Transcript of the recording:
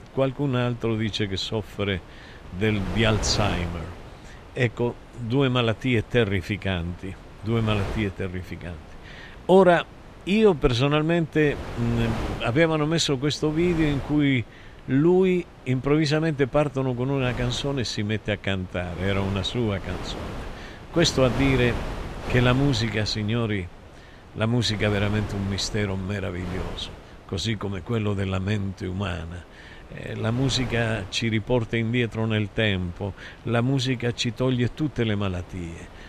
qualcun altro dice che soffre del, di Alzheimer. Ecco, due malattie terrificanti, due malattie terrificanti. Ora. Io personalmente mh, avevano messo questo video in cui lui improvvisamente partono con una canzone e si mette a cantare, era una sua canzone. Questo a dire che la musica, signori, la musica è veramente un mistero meraviglioso, così come quello della mente umana. Eh, la musica ci riporta indietro nel tempo, la musica ci toglie tutte le malattie,